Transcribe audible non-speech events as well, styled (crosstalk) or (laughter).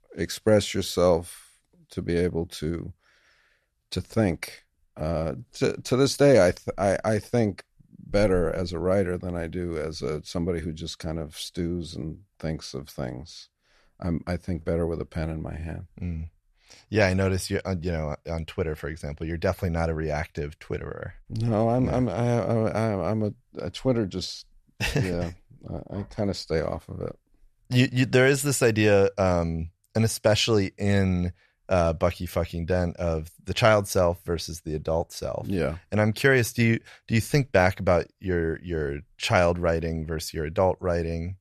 express yourself to be able to to think uh to, to this day I, th- I i think better as a writer than i do as a somebody who just kind of stews and thinks of things i'm i think better with a pen in my hand mm. Yeah, I notice you. You know, on Twitter, for example, you're definitely not a reactive Twitterer. No, I'm. No. I'm, I'm, I, I, I, I'm a, a Twitter just. Yeah, (laughs) I, I kind of stay off of it. You, you, there is this idea, um, and especially in uh, Bucky fucking Dent, of the child self versus the adult self. Yeah, and I'm curious do you, do you think back about your your child writing versus your adult writing?